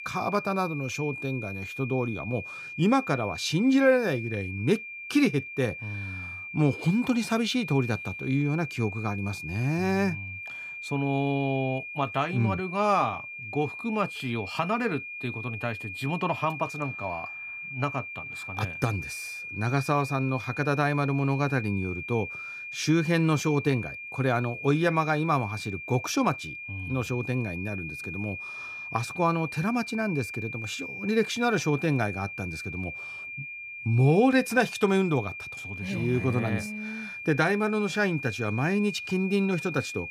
川端などの商店街の人通りがもう今からは信じられないぐらいめっきり減ってもう本当に寂しい通りだったというような記憶がありますね。うん、そのの、まあ、大丸が呉服町を離れるってていうことに対して地元の反発なんかは長澤さんの「博多大丸物語」によると周辺の商店街これあ追い山が今も走る極小町の商店街になるんですけども、うん、あそこはあの寺町なんですけれども非常に歴史のある商店街があったんですけども。猛烈なな引き止め運動があったと、えー、ということなんですで大丸の社員たちは毎日近隣の人たちと